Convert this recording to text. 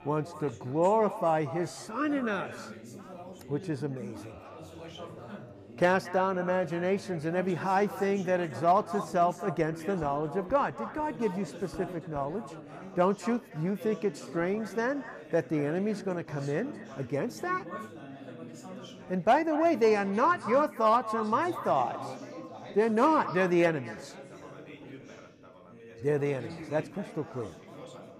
wants to glorify His Son in us, which is amazing. Cast down imaginations and every high thing that exalts itself against the knowledge of God. Did God give you specific knowledge? Don't you, you think it's strange, then, that the enemy's going to come in against that? And by the way, they are not your thoughts or my thoughts. They're not. They're the enemies. They're the enemies. That's crystal clear.